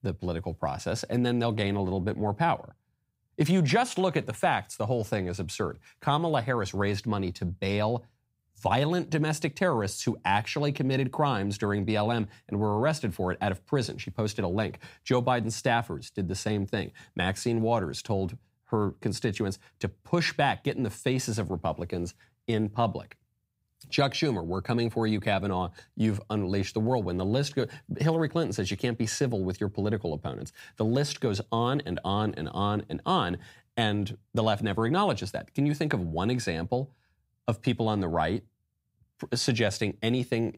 The political process, and then they'll gain a little bit more power. If you just look at the facts, the whole thing is absurd. Kamala Harris raised money to bail violent domestic terrorists who actually committed crimes during BLM and were arrested for it out of prison. She posted a link. Joe Biden staffers did the same thing. Maxine Waters told her constituents to push back, get in the faces of Republicans in public. Chuck Schumer, we're coming for you, Kavanaugh. You've unleashed the whirlwind. The list, go- Hillary Clinton says you can't be civil with your political opponents. The list goes on and on and on and on, and the left never acknowledges that. Can you think of one example of people on the right suggesting anything